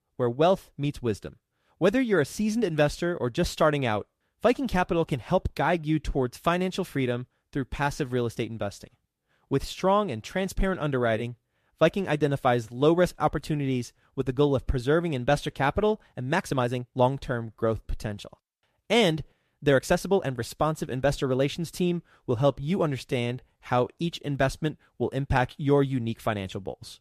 where wealth meets wisdom. Whether you're a seasoned investor or just starting out, Viking Capital can help guide you towards financial freedom through passive real estate investing. With strong and transparent underwriting, Viking identifies low-risk opportunities with the goal of preserving investor capital and maximizing long-term growth potential. And their accessible and responsive investor relations team will help you understand how each investment will impact your unique financial goals.